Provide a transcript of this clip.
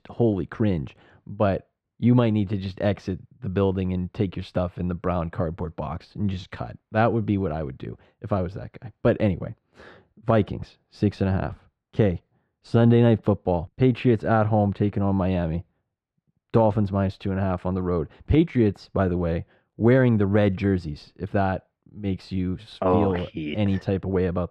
holy cringe, but you might need to just exit the building and take your stuff in the brown cardboard box and just cut. That would be what I would do if I was that guy. But anyway, Vikings, six and a half. K, okay. Sunday night football, Patriots at home taking on Miami. Dolphins minus two and a half on the road. Patriots, by the way, wearing the red jerseys. If that makes you feel oh, any type of way